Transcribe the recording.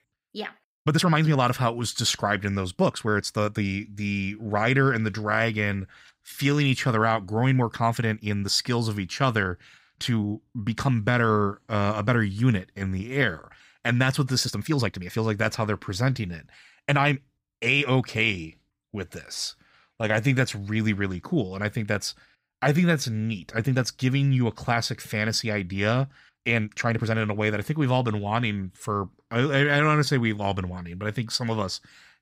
yeah. But this reminds me a lot of how it was described in those books where it's the the the rider and the dragon feeling each other out growing more confident in the skills of each other to become better uh, a better unit in the air and that's what the system feels like to me it feels like that's how they're presenting it and I'm a okay with this like I think that's really really cool and I think that's I think that's neat I think that's giving you a classic fantasy idea and trying to present it in a way that i think we've all been wanting for I, I don't want to say we've all been wanting but i think some of us